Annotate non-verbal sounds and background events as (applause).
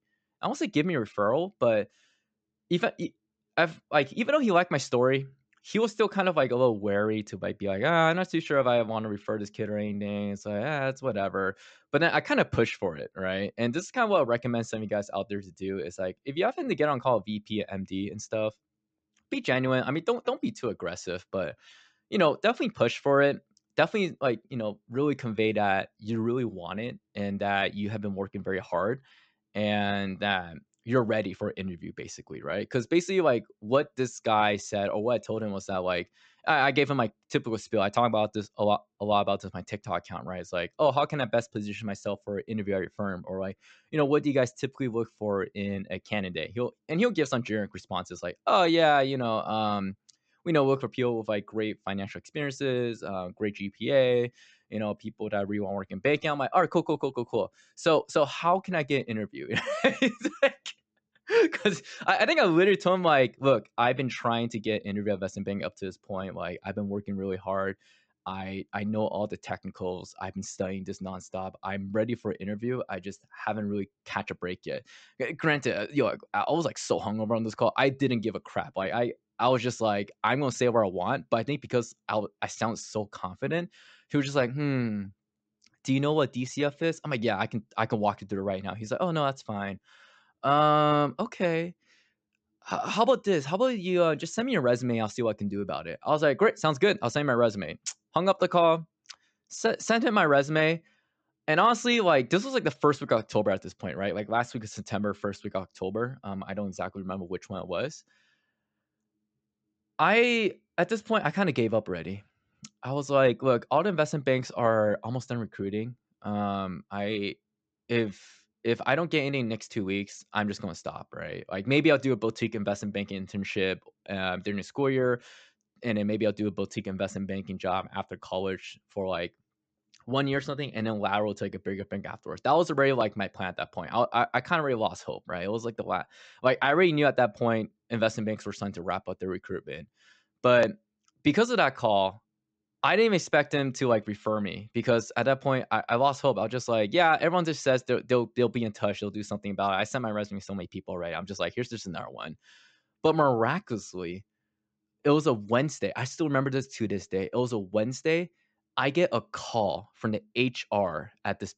I won't say give me a referral, but even, i like even though he liked my story, he was still kind of like a little wary to like be like, ah, I'm not too sure if I want to refer this kid or anything. It's like ah, that's whatever. But then I kind of pushed for it, right? And this is kind of what I recommend some of you guys out there to do. Is like if you happen to get on call VP, at MD, and stuff, be genuine. I mean, don't don't be too aggressive, but you know, definitely push for it definitely like, you know, really convey that you really want it and that you have been working very hard and that you're ready for an interview basically. Right. Cause basically like what this guy said or what I told him was that like, I, I gave him my like, typical spiel. I talk about this a lot, a lot about this, my TikTok account, right. It's like, Oh, how can I best position myself for an interview at your firm? Or like, you know, what do you guys typically look for in a candidate? He'll, and he'll give some generic responses like, Oh yeah, you know, um, we you know look for people with like great financial experiences, uh, great GPA. You know people that really want to work in banking. I'm like, all right, cool, cool, cool, cool, cool. So, so how can I get interviewed? Because (laughs) like, I, I think I literally told him like, look, I've been trying to get interviewed at and Bank up to this point. Like, I've been working really hard. I I know all the technicals. I've been studying this nonstop. I'm ready for an interview. I just haven't really catch a break yet. Granted, yo, know, I, I was like so hungover on this call. I didn't give a crap. Like, I. I was just like, I'm going to say what I want. But I think because I I sound so confident, he was just like, hmm, do you know what DCF is? I'm like, yeah, I can I can walk you through it right now. He's like, oh, no, that's fine. Um, Okay. H- how about this? How about you uh, just send me your resume? I'll see what I can do about it. I was like, great. Sounds good. I'll send you my resume. Hung up the call. S- sent him my resume. And honestly, like, this was like the first week of October at this point, right? Like last week of September, first week of October. Um, I don't exactly remember which one it was. I at this point I kind of gave up already. I was like, look, all the investment banks are almost done recruiting. Um, I if if I don't get any in the next two weeks, I'm just going to stop. Right, like maybe I'll do a boutique investment banking internship uh, during the school year, and then maybe I'll do a boutique investment banking job after college for like one year or something and then lateral to like a bigger bank afterwards that was already like my plan at that point i, I, I kind of really lost hope right it was like the last like i already knew at that point investment banks were starting to wrap up their recruitment but because of that call i didn't even expect them to like refer me because at that point i, I lost hope i was just like yeah everyone just says they'll, they'll they'll be in touch they'll do something about it i sent my resume to so many people right i'm just like here's just another one but miraculously it was a wednesday i still remember this to this day it was a wednesday I get a call from the HR at this